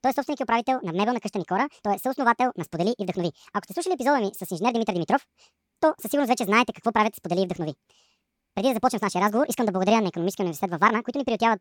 Той е собственик и управител на мебел на къща кора, Той е съосновател на Сподели и Вдъхнови. Ако сте слушали епизода ми с инженер Димитър Димитров, то със сигурност вече знаете какво правят Сподели и Вдъхнови. Преди да започнем с нашия разговор, искам да благодаря на Економическия университет във Варна, които ни приотяват